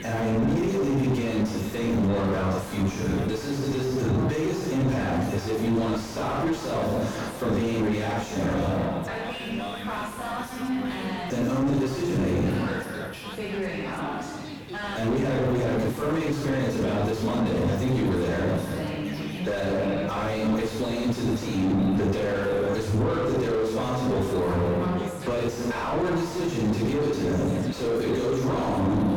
and i immediately begin to think more about the future this is this, the biggest impact is if you want to stop yourself from being reactionary then own the decision making and we had a we had a confirming experience about this monday i think you were there that i explained to the team that there is work that they're responsible for but it's our decision to give it to them so if it goes wrong